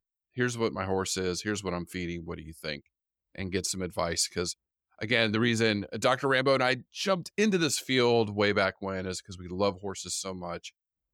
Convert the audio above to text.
here's what my horse is, here's what I'm feeding, what do you think? And get some advice cuz again, the reason Dr. Rambo and I jumped into this field way back when is cuz we love horses so much.